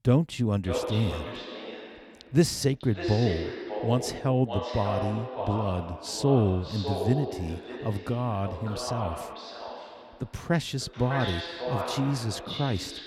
Don't you understand? This sacred bowl once held the body, blood, soul, and divinity of God Himself, the precious body of Jesus Christ.